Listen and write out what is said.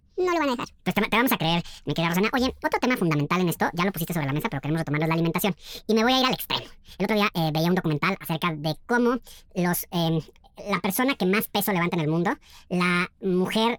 no lo van a dejar. Pues te, te vamos a creer, mi querida Rosana. Oye, otro tema fundamental en esto, ya lo pusiste sobre la mesa, pero queremos retomarlo es la alimentación. Y me voy a ir al extremo. El otro día eh, veía un documental acerca de cómo... Los, eh, la persona que más peso levanta en el mundo, la mujer